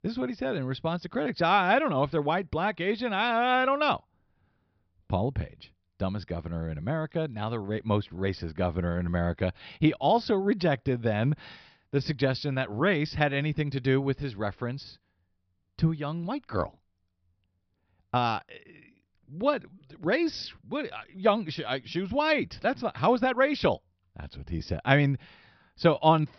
This is what he said in response to critics. I, I don't know if they're white, black, Asian. I, I don't know. Paula Page dumbest governor in america now the ra- most racist governor in america he also rejected then the suggestion that race had anything to do with his reference to a young white girl uh what race what young she, I, she was white that's not, how is that racial that's what he said i mean so on